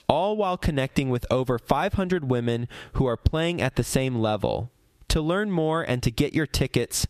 all while connecting with over 500 women who are playing at the same level. To learn more and to get your tickets,